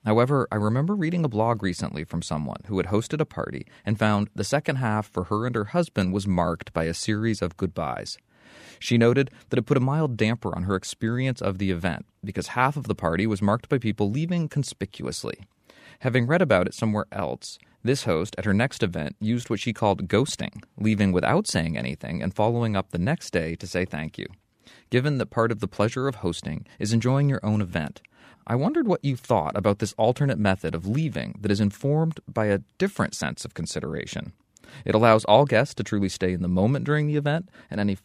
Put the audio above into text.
However, I remember reading a blog recently from someone who had hosted a party and found the second half for her and her husband was marked by a series of goodbyes. She noted that it put a mild damper on her experience of the event because half of the party was marked by people leaving conspicuously. Having read about it somewhere else, this host at her next event used what she called ghosting, leaving without saying anything and following up the next day to say thank you. Given that part of the pleasure of hosting is enjoying your own event, I wondered what you thought about this alternate method of leaving that is informed by a different sense of consideration. It allows all guests to truly stay in the moment during the event, and any